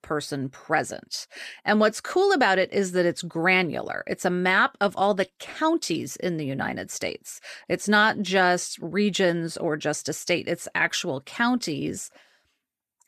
person present and what's cool about it is that it's granular it's a map of all the counties in the united states it's not just regions or just a state it's actual counties